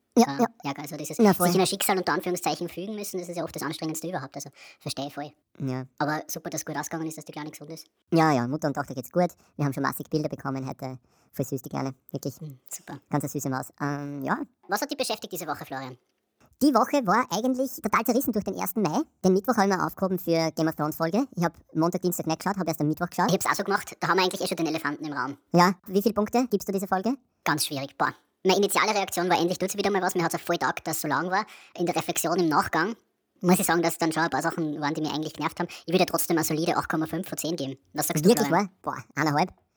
Ja, ja, ja, also dieses voll, sich in ein Schicksal unter Anführungszeichen fügen müssen, das ist ja oft das Anstrengendste überhaupt. Also verstehe ich voll. Ja. Aber Super, dass gut rausgegangen ist, dass die kleine gesund ist. Ja, ja, Mutter und Tochter geht es gut. Wir haben schon massig Bilder bekommen heute. Voll süß, die kleine. Wirklich hm, super. Ganz eine süße Maus. Ähm, ja. Was hat die beschäftigt diese Woche, Florian? Die Woche war eigentlich total zerrissen durch den 1. Mai. Den Mittwoch haben wir aufgehoben für Game of Thrones-Folge. Ich habe. Montag, Dienstag nicht geschaut, habe erst am Mittwoch geschaut. Ich habe es auch so gemacht. Da haben wir eigentlich eh schon den Elefanten im Raum. Ja, wie viele Punkte gibst du dieser Folge? Ganz schwierig. Boah, meine initiale Reaktion war, endlich tut wieder mal was. Mir hat es auch voll Tag, dass es so lang war. In der Reflexion im Nachgang mhm. muss ich sagen, dass dann schon ein paar Sachen waren, die mir eigentlich genervt haben. Ich würde ja trotzdem eine solide 8,5 von 10 geben. Was sagst Wirklich du? Wirklich war? Boah, halbe